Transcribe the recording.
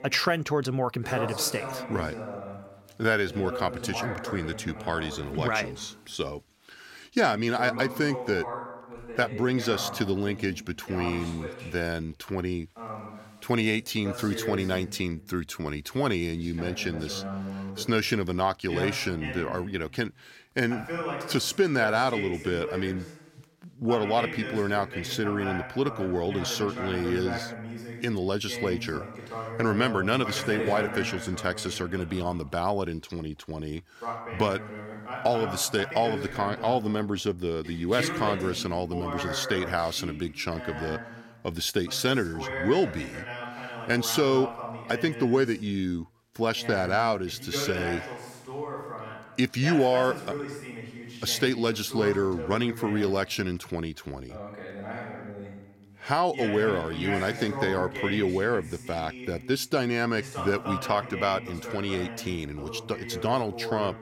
a trend towards a more competitive state. Right. That is more competition between the two parties in elections. Right. So, yeah, I mean, I, I think that that brings us to the linkage between then 20, 2018 through 2019 through 2020. And you mentioned this this notion of inoculation there are, you know, can, and to spin that out a little bit, I mean, what a lot of people are now considering in the political world and certainly is in the legislature and remember none of the statewide officials in texas are going to be on the ballot in 2020 but all of the state all of the con- all the members of the the u.s. congress and all the members of the state house and a big chunk of the of the state senators will be and so i think the way that you flesh that out is to say if you are a, a state legislator running for re-election in 2020. How aware are you? And I think they are pretty aware of the fact that this dynamic that we talked about in 2018, in which it's Donald Trump,